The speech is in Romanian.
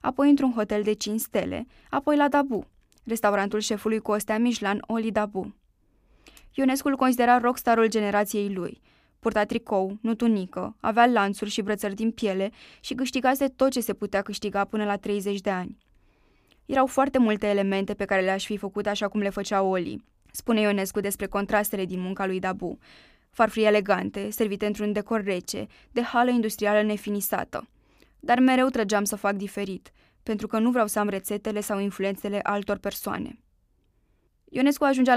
apoi într-un hotel de 5 stele, apoi la Dabu, restaurantul șefului Costea Mijlan, Oli Dabu. Ionescu îl considera rockstarul generației lui, Purta tricou, nu tunică, avea lanțuri și brățări din piele și câștigase tot ce se putea câștiga până la 30 de ani. Erau foarte multe elemente pe care le-aș fi făcut așa cum le făcea Oli, spune Ionescu despre contrastele din munca lui Dabu. Farfurii elegante, servite într-un decor rece, de hală industrială nefinisată. Dar mereu trăgeam să fac diferit, pentru că nu vreau să am rețetele sau influențele altor persoane. Ionescu ajungea